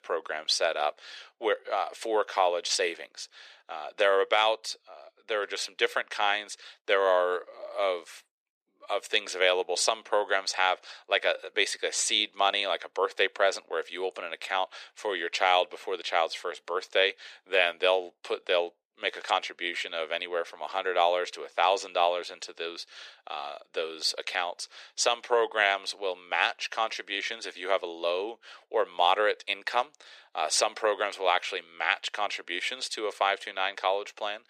programs set up where, uh, for college savings. Uh, there are about uh, there are just some different kinds. There are of. Of things available, some programs have like a basically a seed money, like a birthday present where if you open an account for your child before the child 's first birthday then they 'll put they 'll make a contribution of anywhere from a hundred dollars to a thousand dollars into those uh, those accounts. Some programs will match contributions if you have a low or moderate income. Uh, some programs will actually match contributions to a five two nine college plan,